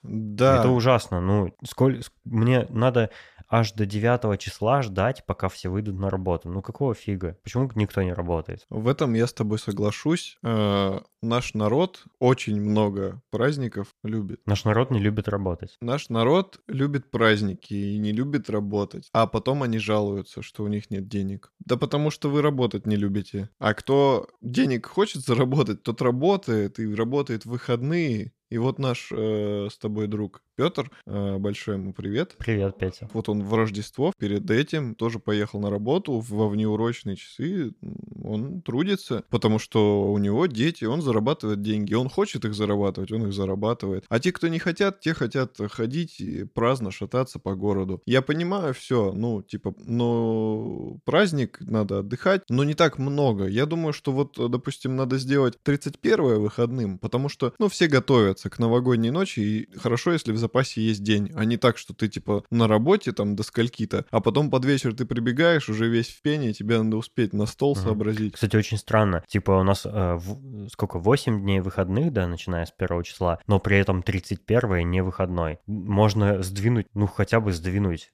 Да. Это ужасно. Ну, сколь Мне надо аж до 9 числа ждать, пока все выйдут на работу. Ну, какого фига? Почему никто не работает? В этом я с тобой соглашусь. Э-э- наш народ очень много праздников любит. Наш народ не любит работать. Наш народ любит праздники и не любит работать. А потом они жалуются, что у них нет денег. Да потому, что вы работать не любите. А кто денег хочет заработать, тот работает и работает в выходные, и вот наш э, с тобой друг. Петр. Большой ему привет. Привет, Петя. Вот он в Рождество перед этим тоже поехал на работу во внеурочные часы. Он трудится, потому что у него дети, он зарабатывает деньги. Он хочет их зарабатывать, он их зарабатывает. А те, кто не хотят, те хотят ходить и праздно шататься по городу. Я понимаю все, ну, типа, но ну, праздник, надо отдыхать, но не так много. Я думаю, что вот, допустим, надо сделать 31 выходным, потому что, ну, все готовятся к новогодней ночи, и хорошо, если в запасе есть день, а не так, что ты типа на работе там до скольки-то, а потом под вечер ты прибегаешь, уже весь в пении, тебе надо успеть на стол сообразить. Кстати, очень странно, типа у нас э, сколько, 8 дней выходных, да, начиная с первого числа, но при этом 31 не выходной. Можно сдвинуть, ну хотя бы